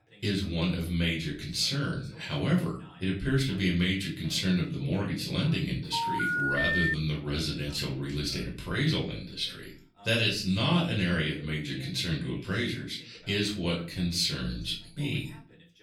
is one of major concern. However, it appears to be a major concern of the mortgage lending industry rather than the residential real estate appraisal industry. That it's not an area of major concern to appraisers is what concerns me